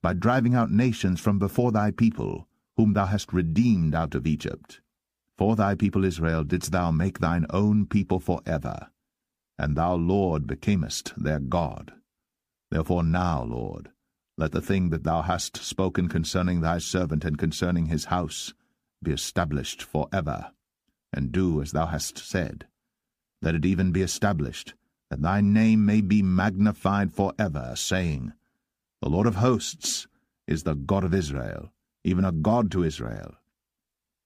by driving out nations from before thy people, whom thou hast redeemed out of Egypt. For thy people Israel didst thou make thine own people for ever, and thou, Lord, becamest their God. Therefore now, Lord, let the thing that thou hast spoken concerning thy servant and concerning his house be established for ever, and do as thou hast said. Let it even be established, that thy name may be magnified for ever, saying, The Lord of hosts is the God of Israel, even a God to Israel.